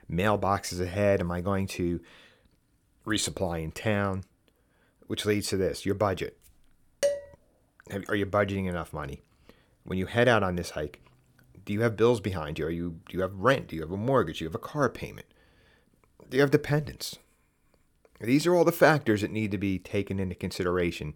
mailboxes ahead? Am I going to resupply in town? Which leads to this your budget. Have, are you budgeting enough money? When you head out on this hike, do you have bills behind you? Are you? Do you have rent? Do you have a mortgage? Do you have a car payment? Do you have dependents? These are all the factors that need to be taken into consideration